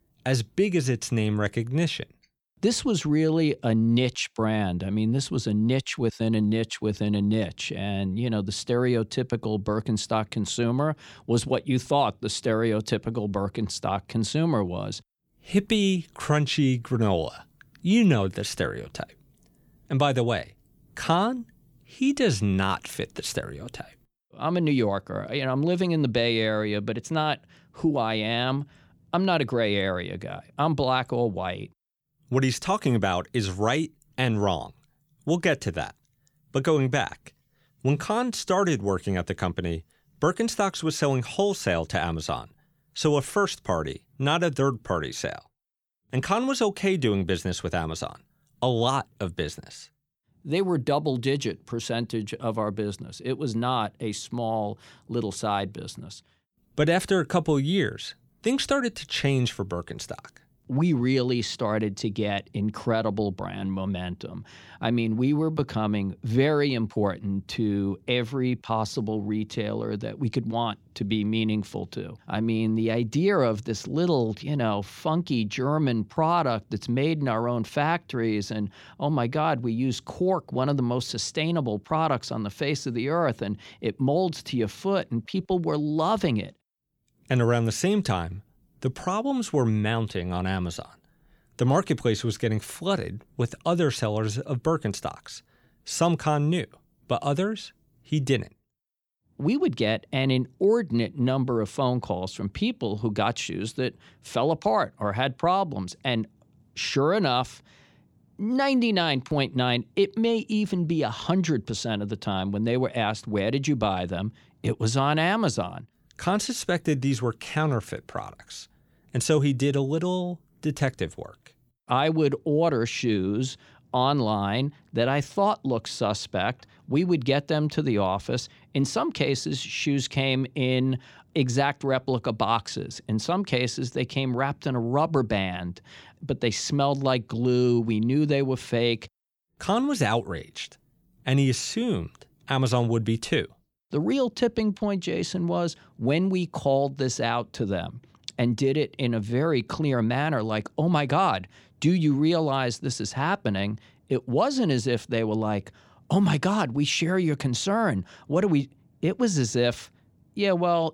as big as its name recognition. This was really a niche brand. I mean, this was a niche within a niche within a niche. And, you know, the stereotypical Birkenstock consumer was what you thought the stereotypical Birkenstock consumer was. Hippie crunchy granola. You know the stereotype. And by the way, Khan, he does not fit the stereotype. I'm a New Yorker. You know, I'm living in the Bay Area, but it's not who I am. I'm not a gray area guy. I'm black or white. What he's talking about is right and wrong. We'll get to that. But going back, when Khan started working at the company, Birkenstocks was selling wholesale to Amazon, so a first party, not a third party sale. And Khan was okay doing business with Amazon. A lot of business. They were double-digit percentage of our business. It was not a small little side business. But after a couple of years, Things started to change for Birkenstock. We really started to get incredible brand momentum. I mean, we were becoming very important to every possible retailer that we could want to be meaningful to. I mean, the idea of this little, you know, funky German product that's made in our own factories, and oh my God, we use cork, one of the most sustainable products on the face of the earth, and it molds to your foot, and people were loving it. And around the same time, the problems were mounting on Amazon. The marketplace was getting flooded with other sellers of Birkenstocks. Some Khan knew, but others, he didn't. We would get an inordinate number of phone calls from people who got shoes that fell apart or had problems. And sure enough, 99.9, it may even be 100% of the time when they were asked, where did you buy them? It was on Amazon. Khan suspected these were counterfeit products, and so he did a little detective work. I would order shoes online that I thought looked suspect. We would get them to the office. In some cases, shoes came in exact replica boxes. In some cases, they came wrapped in a rubber band, but they smelled like glue. We knew they were fake. Khan was outraged, and he assumed Amazon would be too. The real tipping point, Jason, was when we called this out to them and did it in a very clear manner, like, oh my God, do you realize this is happening? It wasn't as if they were like, Oh my God, we share your concern. What do we it was as if, yeah, well,